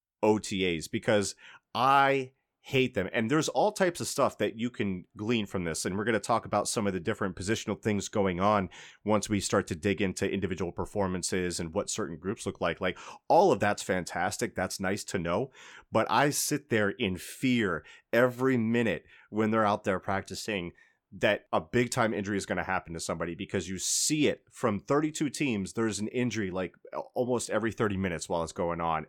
OTAs? Because I hate them. And there's all types of stuff that you can glean from this. And we're going to talk about some of the different positional things going on once we start to dig into individual performances and what certain groups look like. Like all of that's fantastic. That's nice to know. But I sit there in fear every minute when they're out there practicing. That a big time injury is gonna to happen to somebody because you see it from 32 teams. There's an injury like almost every 30 minutes while it's going on,